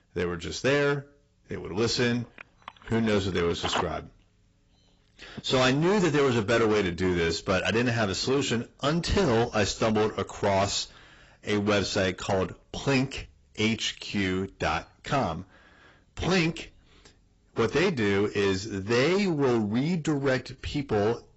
They were just there, they would listen. Who knows if they would subscribe? So, I knew that there was a better way to do this, but I didn't have a solution until I stumbled across a website called plinkhq.com plink what they do is they will redirect people